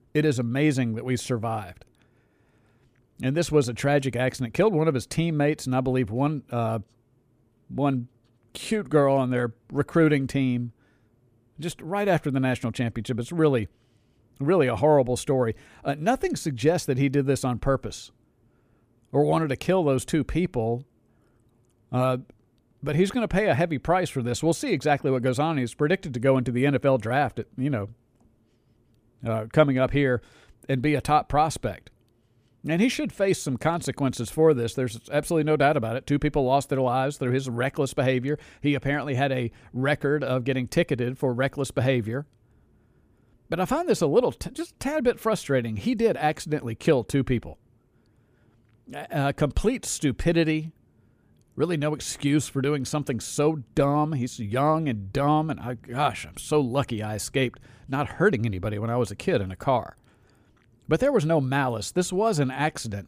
it is amazing that we survived. And this was a tragic accident killed one of his teammates and I believe one, uh, one cute girl on their recruiting team just right after the national championship it's really really a horrible story. Uh, nothing suggests that he did this on purpose or wanted to kill those two people, uh, but he's going to pay a heavy price for this. We'll see exactly what goes on. He's predicted to go into the NFL draft, at, you know, uh, coming up here and be a top prospect. And he should face some consequences for this. There's absolutely no doubt about it. Two people lost their lives through his reckless behavior. He apparently had a record of getting ticketed for reckless behavior. But I find this a little, t- just a tad bit frustrating. He did accidentally kill two people. Uh, complete stupidity. Really, no excuse for doing something so dumb. He's young and dumb. And I, gosh, I'm so lucky I escaped not hurting anybody when I was a kid in a car. But there was no malice. This was an accident.